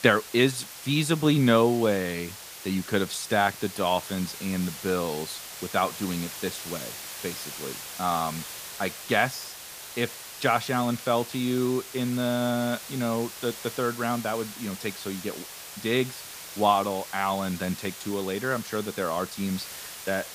there is feasibly no way that you could have stacked the Dolphins and the Bills without doing it this way, basically. Um, I guess if Josh Allen fell to you in the, you know, the, the third round, that would, you know, take so you get digs, waddle, allen, then take two a later. I'm sure that there are teams that